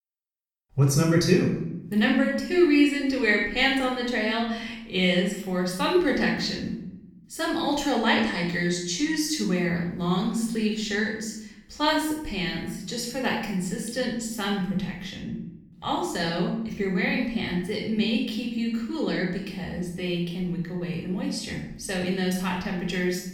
What's number 2? The number 2 reason to wear pants on the trail is for sun protection. Some ultralight hikers choose to wear long-sleeve shirts plus pants just for that consistent sun protection. Also, if you're wearing pants, it may keep you cooler because they can wick away the moisture. So, in those hot temperatures,